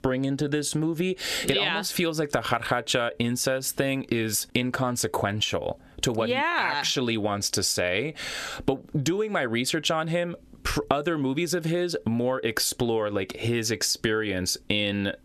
bring into this movie, it yeah. almost feels like the Harhacha incest thing is inconsequential to what yeah. he actually wants to say. But doing my research on him, pr- other movies of his more explore like his experience in,